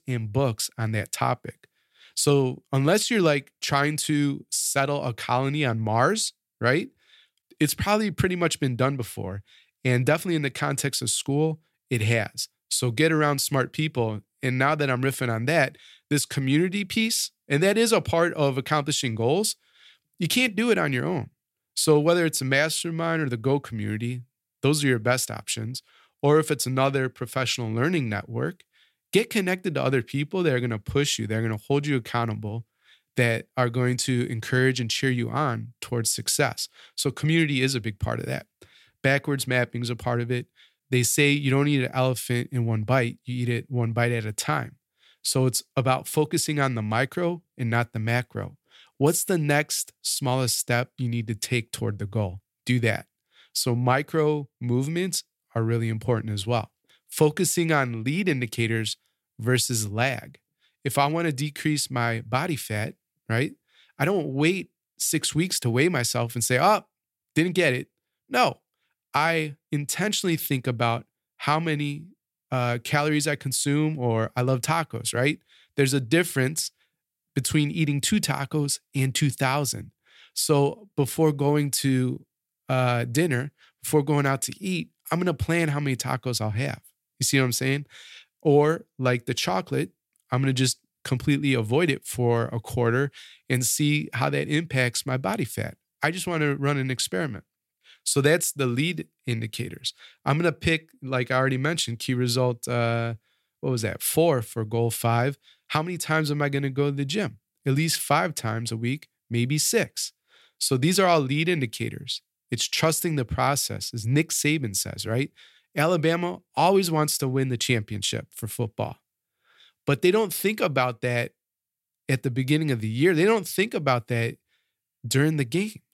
and books on that topic. So, unless you're like trying to settle a colony on Mars, right? It's probably pretty much been done before. And definitely in the context of school, it has. So, get around smart people. And now that I'm riffing on that, this community piece, and that is a part of accomplishing goals, you can't do it on your own. So, whether it's a mastermind or the Go community, those are your best options or if it's another professional learning network get connected to other people they're going to push you they're going to hold you accountable that are going to encourage and cheer you on towards success so community is a big part of that backwards mapping is a part of it they say you don't eat an elephant in one bite you eat it one bite at a time so it's about focusing on the micro and not the macro what's the next smallest step you need to take toward the goal do that so, micro movements are really important as well. Focusing on lead indicators versus lag. If I want to decrease my body fat, right, I don't wait six weeks to weigh myself and say, oh, didn't get it. No, I intentionally think about how many uh, calories I consume or I love tacos, right? There's a difference between eating two tacos and 2,000. So, before going to uh, dinner before going out to eat i'm going to plan how many tacos i'll have you see what i'm saying or like the chocolate i'm going to just completely avoid it for a quarter and see how that impacts my body fat i just want to run an experiment so that's the lead indicators i'm going to pick like i already mentioned key result uh what was that four for goal 5 how many times am i going to go to the gym at least 5 times a week maybe 6 so these are all lead indicators it's trusting the process, as Nick Saban says, right? Alabama always wants to win the championship for football, but they don't think about that at the beginning of the year. They don't think about that during the game.